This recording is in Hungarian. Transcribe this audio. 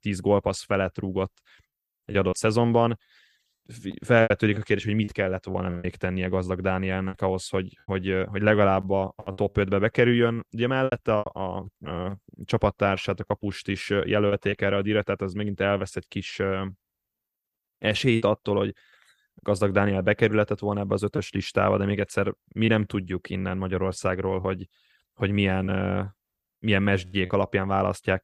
10 gólpaszt felett rúgott egy adott szezonban felvetődik a kérdés, hogy mit kellett volna még tennie a gazdag Dánielnek ahhoz, hogy, hogy, hogy, legalább a, top 5-be bekerüljön. Ugye mellett a, a, a csapattársát, a kapust is jelölték erre a díjra, az megint elvesz egy kis esélyt attól, hogy gazdag Dániel bekerülhetett volna ebbe az ötös listába, de még egyszer mi nem tudjuk innen Magyarországról, hogy, hogy milyen, milyen mesdjék alapján